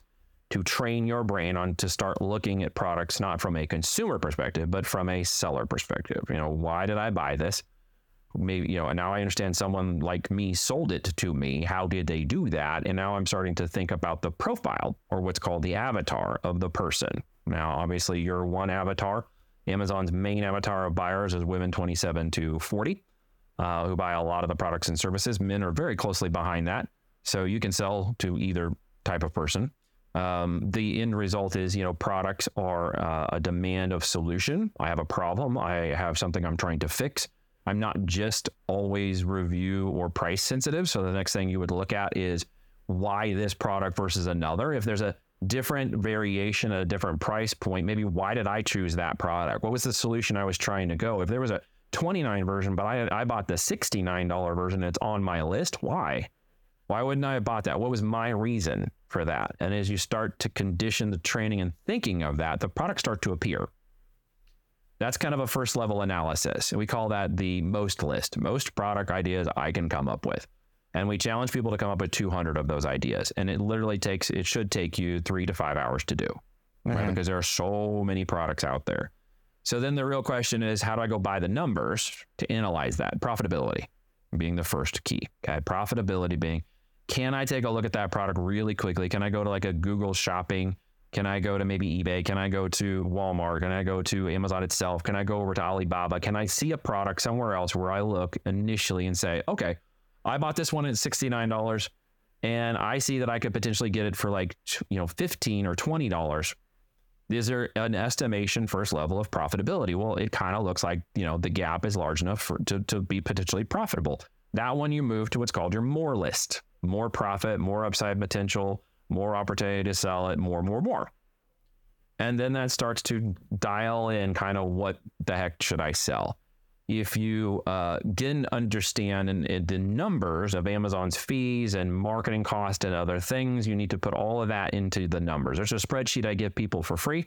To train your brain on to start looking at products, not from a consumer perspective, but from a seller perspective. You know, why did I buy this? Maybe, you know, and now I understand someone like me sold it to me. How did they do that? And now I'm starting to think about the profile or what's called the avatar of the person. Now, obviously, you're one avatar. Amazon's main avatar of buyers is women 27 to 40 uh, who buy a lot of the products and services. Men are very closely behind that. So you can sell to either type of person. Um, the end result is, you know, products are uh, a demand of solution. I have a problem. I have something I'm trying to fix. I'm not just always review or price sensitive. So the next thing you would look at is why this product versus another. If there's a different variation, a different price point, maybe why did I choose that product? What was the solution I was trying to go? If there was a 29 version, but I, I bought the $69 version It's on my list, why? Why wouldn't I have bought that? What was my reason? For that, and as you start to condition the training and thinking of that, the products start to appear. That's kind of a first level analysis, we call that the most list—most product ideas I can come up with. And we challenge people to come up with 200 of those ideas, and it literally takes—it should take you three to five hours to do, uh-huh. right? because there are so many products out there. So then the real question is, how do I go by the numbers to analyze that profitability, being the first key. Okay, profitability being. Can I take a look at that product really quickly? Can I go to like a Google Shopping? Can I go to maybe eBay? Can I go to Walmart? Can I go to Amazon itself? Can I go over to Alibaba? Can I see a product somewhere else where I look initially and say, "Okay, I bought this one at $69 and I see that I could potentially get it for like, you know, $15 or $20." Is there an estimation first level of profitability? Well, it kind of looks like, you know, the gap is large enough for, to to be potentially profitable. That one you move to what's called your more list more profit more upside potential more opportunity to sell it more more more and then that starts to dial in kind of what the heck should i sell if you uh, didn't understand in, in the numbers of amazon's fees and marketing cost and other things you need to put all of that into the numbers there's a spreadsheet i give people for free